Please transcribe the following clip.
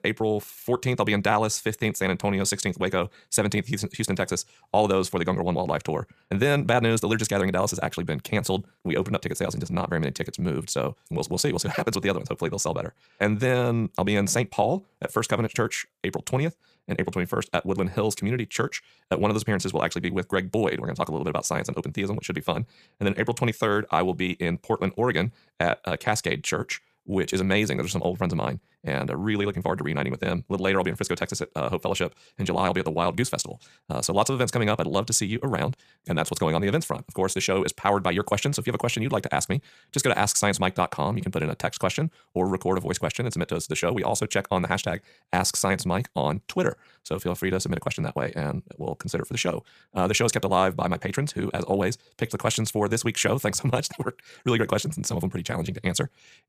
april 14th i'll be in dallas 15th san antonio 16th waco 17th houston, houston texas all of those for the Gungor One Wildlife Tour. And then, bad news, the Liturgist Gathering in Dallas has actually been canceled. We opened up ticket sales and just not very many tickets moved. So we'll, we'll see. We'll see what happens with the other ones. Hopefully they'll sell better. And then I'll be in St. Paul at First Covenant Church April 20th and April 21st at Woodland Hills Community Church. At one of those appearances will actually be with Greg Boyd. We're going to talk a little bit about science and open theism, which should be fun. And then April 23rd, I will be in Portland, Oregon at uh, Cascade Church, which is amazing. Those are some old friends of mine, and I'm uh, really looking forward to reuniting with them. A little later, I'll be in Frisco, Texas at uh, Hope Fellowship. In July, I'll be at the Wild Goose Festival. Uh, so lots of events coming up. I'd love to see you around. And that's what's going on the events front. Of course, the show is powered by your questions. So if you have a question you'd like to ask me, just go to asksciencemike.com. You can put in a text question or record a voice question and submit to us the show. We also check on the hashtag AskScienceMike on Twitter. So feel free to submit a question that way and we'll consider it for the show. Uh, the show is kept alive by my patrons who, as always, Picked the questions for this week's show. Thanks so much. They were really great questions and some of them pretty challenging to answer.